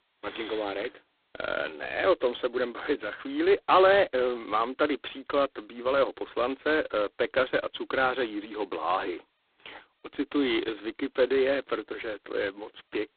Martin Komárek? Ne, o tom se budeme bavit za chvíli, ale mám tady příklad bývalého poslance, pekaře a cukráře Jiřího Bláhy. Ocituji z Wikipedie, protože to je moc